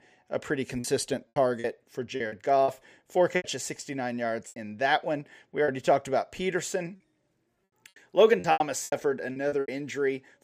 a pretty consistent target for Jared Goff four catches 69 yards in that one we already talked about Peterson Logan Thomas suffered another injury,